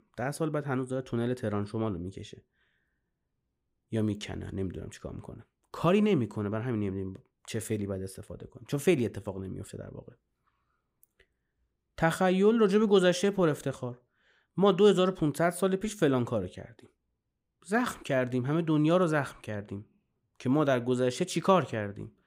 ده سال بعد هنوز داره تونل تهران شما رو میکشه یا میکنه نمیدونم چیکار میکنه کاری نمیکنه بر همین نمیدونیم چه فعلی باید استفاده کنیم چون فعلی اتفاق نمیفته در واقع تخیل راجب گذشته پر افتخار ما 2500 سال پیش فلان کار کردیم زخم کردیم همه دنیا رو زخم کردیم که ما در گذشته چیکار کردیم